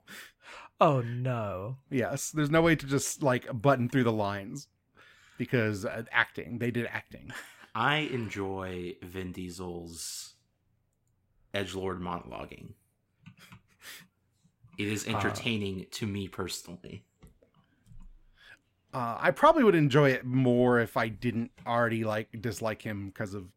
Oh, no. Yes. There's no way to just like button through the lines because uh, acting, they did acting. I enjoy Vin Diesel's Edgelord monologuing. It is entertaining uh, to me personally. Uh, I probably would enjoy it more if I didn't already like dislike him because of